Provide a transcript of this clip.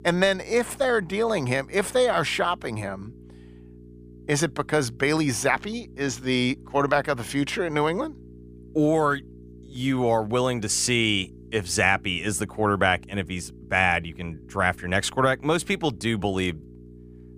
And then, if they're dealing him, if they are shopping him, is it because Bailey Zappi is the quarterback of the future in New England? Or you are willing to see if Zappi is the quarterback and if he's bad, you can draft your next quarterback. Most people do believe